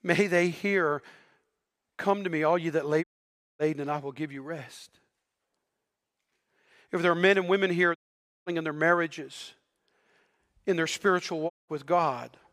may they hear, Come to me, all you that labor laden, and I will give you rest. If there are men and women here struggling in their marriages, in their spiritual walk with God,